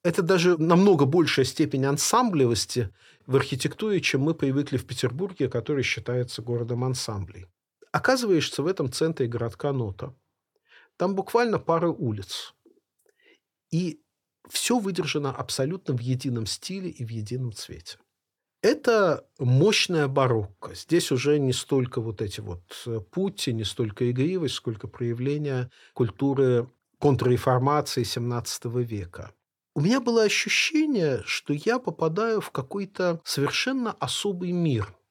Это даже намного большая степень ансамбливости в архитектуре, чем мы привыкли в Петербурге, который считается городом ансамблей. Оказывается, в этом центре городка Нота. Там буквально пары улиц. И все выдержано абсолютно в едином стиле и в едином цвете. Это мощная барокко. Здесь уже не столько вот эти вот пути, не столько игривость, сколько проявление культуры контрреформации XVII века. У меня было ощущение, что я попадаю в какой-то совершенно особый мир.